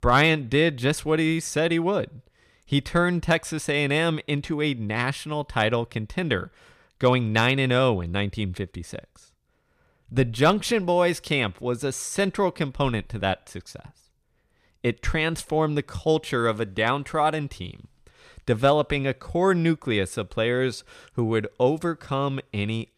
Bryant did just what he said he would. He turned Texas A&M into a national title contender, going 9 and 0 in 1956. The Junction Boys camp was a central component to that success. It transformed the culture of a downtrodden team, developing a core nucleus of players who would overcome any